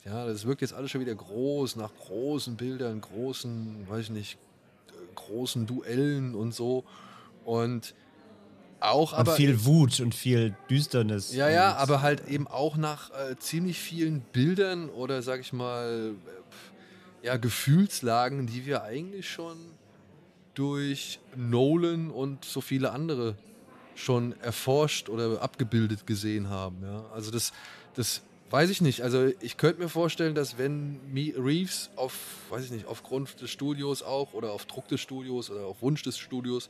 Ja, das wirkt jetzt alles schon wieder groß nach großen Bildern, großen, weiß ich nicht, großen Duellen und so. Und auch und aber viel jetzt, Wut und viel Düsternis. Ja, ja, aber halt ja. eben auch nach äh, ziemlich vielen Bildern oder sag ich mal, äh, ja, Gefühlslagen, die wir eigentlich schon durch Nolan und so viele andere schon erforscht oder abgebildet gesehen haben. Ja, also, das, das weiß ich nicht. Also, ich könnte mir vorstellen, dass wenn Reeves auf, weiß ich nicht, aufgrund des Studios auch oder auf Druck des Studios oder auf Wunsch des Studios